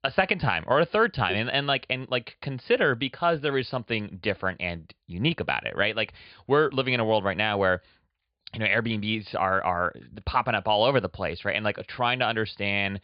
a second time or a third time and, and like and like consider because there is something different and unique about it. Right. Like we're living in a world right now where you know, Airbnbs are are popping up all over the place, right? And like trying to understand,